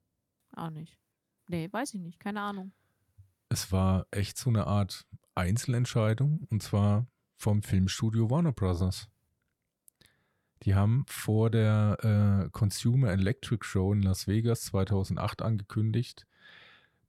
Auch nicht. Nee, weiß ich nicht, keine Ahnung. Es war echt so eine Art Einzelentscheidung, und zwar vom Filmstudio Warner Brothers. Die haben vor der äh, Consumer Electric Show in Las Vegas 2008 angekündigt,